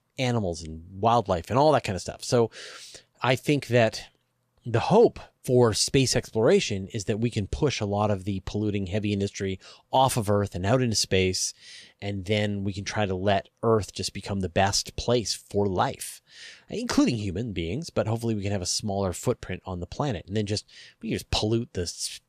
animals and wildlife and all that kind of stuff. So I think that the hope for space exploration is that we can push a lot of the polluting heavy industry off of earth and out into space and then we can try to let earth just become the best place for life including human beings but hopefully we can have a smaller footprint on the planet and then just we can just pollute the